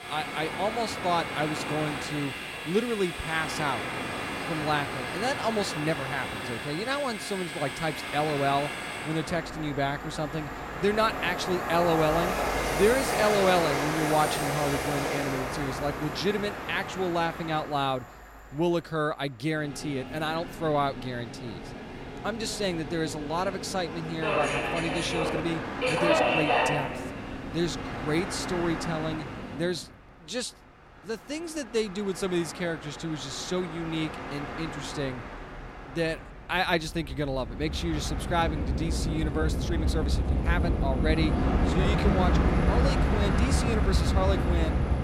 I, I almost thought I was going to literally pass out from laughing, and that almost never happens, okay? You know how when somebody like, types LOL when they're texting you back or something? They're not actually LOLing. There is LOLing when you're watching the Harley Quinn animated series. Like, legitimate, actual laughing out loud will occur. I guarantee it. And I don't throw out guarantees. I'm just saying that there is a lot of excitement here about how funny this show is going to be, but there's great depth there's great storytelling there's just the things that they do with some of these characters too is just so unique and interesting that i, I just think you're going to love it make sure you're just subscribing to dc universe the streaming service if you haven't already so you can watch harley quinn dc universe harley quinn